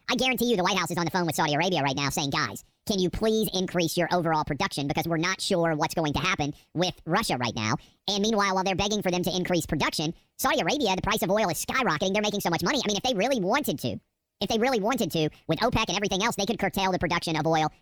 I guarantee you the White House is on the phone with Saudi Arabia right now saying, guys. Can you please increase your overall production? Because we're not sure what's going to happen with Russia right now. And meanwhile, while they're begging for them to increase production, Saudi Arabia, the price of oil is skyrocketing. They're making so much money. I mean, if they really wanted to, if they really wanted to with OPEC and everything else, they could curtail the production of oil